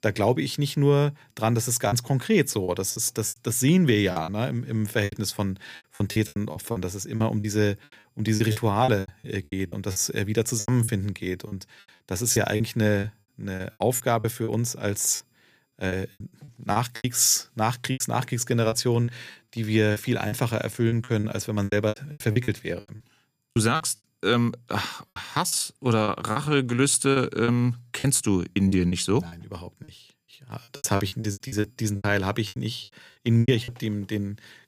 da glaube ich nicht nur dran, dass es ganz konkret so. Das ist das, das sehen wir ja ne? Im, im Verhältnis von Themen. Von dann Opfern, dass es immer um diese um diese Rituale geht und das wieder zusammenfinden geht und das ist ja eigentlich eine, eine Aufgabe für uns als äh, Nachkriegs Nachkriegs Nachkriegsgeneration, die wir viel einfacher erfüllen können, als wenn man selber t- verwickelt wäre. Du sagst ähm, Hass oder Rachegelüste ähm, kennst du in dir nicht so? Nein, überhaupt nicht. Ich, das ich, diese, diesen Teil habe ich nicht in mir. Ich habe den, den